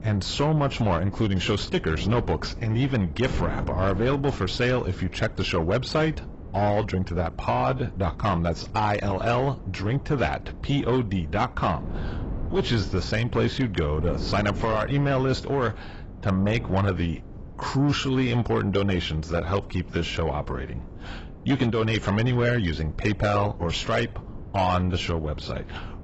and so much more, including show stickers, notebooks, and even gift wrap, are available for sale if you check the show website, All alldrinktothatpod.com. That's I-L-L, drinktothat, P-O-D, dot com, which is the same place you'd go to sign up for our email list or to make one of the crucially important donations that help keep this show operating. You can donate from anywhere using PayPal or Stripe on the show website.